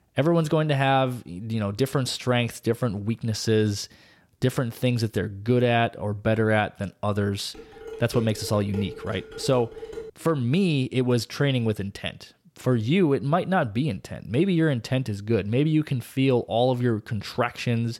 Everyone's going to have, you know, different strengths, different weaknesses, different things that they're good at or better at than others. That's what makes us all unique, right? So for me, it was training with intent. For you, it might not be intent. Maybe your intent is good. Maybe you can feel all of your contractions.